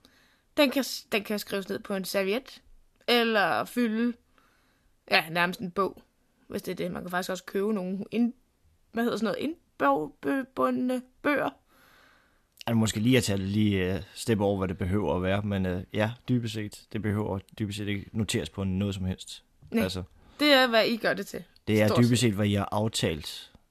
Den kan, den kan skrives ned på en serviet eller fylde ja, nærmest en bog, hvis det er det. Man kan faktisk også købe nogle ind, hvad hedder sådan noget, indbogbundne bøger. Altså, måske lige at tage lige og uh, over, hvad det behøver at være, men uh, ja, dybest set, det behøver dybest set ikke noteres på noget som helst. Nej, altså, det er, hvad I gør det til. Det er dybest set, hvad I har aftalt,